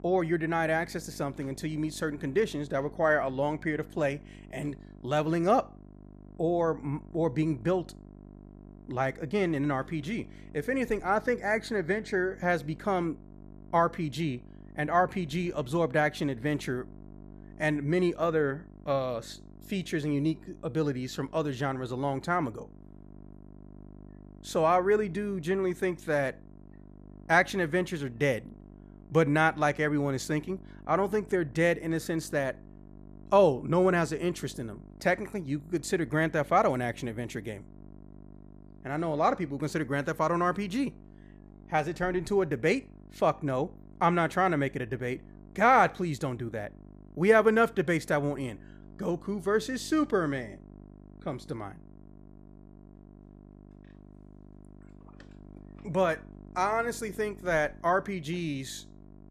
or you're denied access to something until you meet certain conditions that require a long period of play and leveling up or, or being built like again in an RPG. If anything, I think action adventure has become RPG and RPG absorbed action adventure and many other uh, features and unique abilities from other genres a long time ago. So, I really do generally think that action adventures are dead, but not like everyone is thinking. I don't think they're dead in the sense that, oh, no one has an interest in them. Technically, you could consider Grand Theft Auto an action adventure game. And I know a lot of people consider Grand Theft Auto an RPG. Has it turned into a debate? Fuck no. I'm not trying to make it a debate. God, please don't do that. We have enough debates that won't end. Goku versus Superman comes to mind. But I honestly think that RPGs